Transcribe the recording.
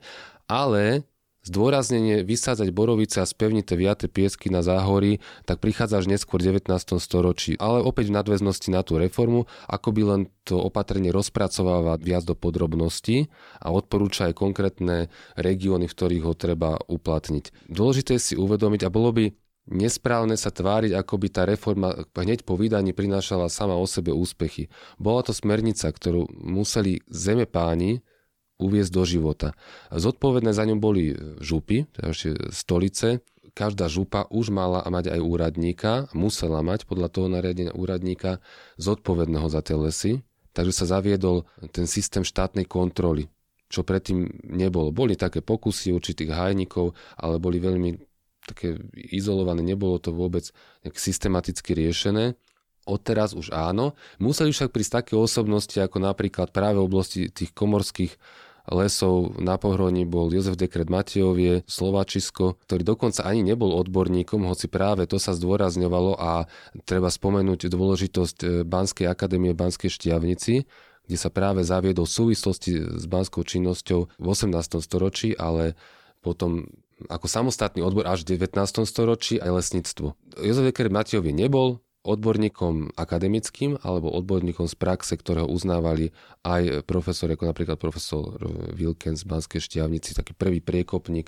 ale Zdôraznenie vysádzať borovice a spevnite viaté piesky na záhorí, tak prichádza až neskôr v 19. storočí. Ale opäť v nadväznosti na tú reformu, ako by len to opatrenie rozpracováva viac do podrobností a odporúča aj konkrétne regióny, v ktorých ho treba uplatniť. Dôležité je si uvedomiť, a bolo by nesprávne sa tváriť, ako by tá reforma hneď po vydaní prinášala sama o sebe úspechy. Bola to smernica, ktorú museli zeme páni uviezť do života. Zodpovedné za ňom boli župy, teda ešte stolice. Každá župa už mala mať aj úradníka, musela mať podľa toho nariadenia úradníka zodpovedného za tie lesy. Takže sa zaviedol ten systém štátnej kontroly, čo predtým nebolo. Boli také pokusy určitých hajníkov, ale boli veľmi také izolované, nebolo to vôbec systematicky riešené. Odteraz už áno. Museli však prísť také osobnosti, ako napríklad práve v oblasti tých komorských lesov na pohroni bol Jozef Dekret Matejovie, Slovačisko, ktorý dokonca ani nebol odborníkom, hoci práve to sa zdôrazňovalo a treba spomenúť dôležitosť Banskej akadémie Banskej štiavnici, kde sa práve zaviedol v súvislosti s banskou činnosťou v 18. storočí, ale potom ako samostatný odbor až v 19. storočí aj lesníctvo. Jozef Dekret Matejovie nebol odborníkom akademickým alebo odborníkom z praxe, ktorého uznávali aj profesor, ako napríklad profesor Wilkens z Banskej šťavnici, taký prvý